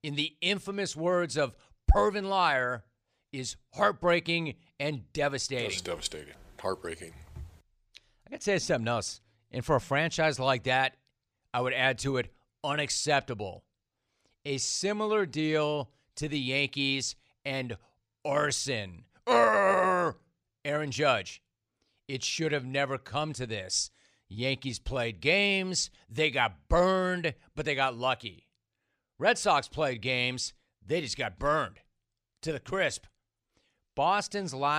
in the infamous words of Pervin Liar, is heartbreaking and devastating. Just devastating. Heartbreaking. I could say something else. And for a franchise like that, I would add to it unacceptable. A similar deal to the Yankees and arson. Aaron judge, it should have never come to this. Yankees played games. they got burned, but they got lucky. Red Sox played games. They just got burned to the crisp. Boston's